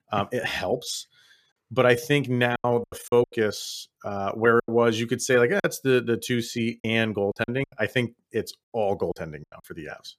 um it helps but i think now the focus uh where it was you could say like that's eh, the the two c and goaltending i think it's all goaltending now for the Avs.